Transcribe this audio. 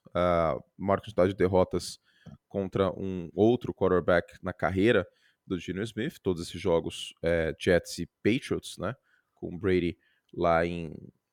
Marca a maior quantidade de derrotas contra um outro quarterback na carreira do Junior Smith, todos esses jogos é, Jets e Patriots, né? Com o Brady lá em,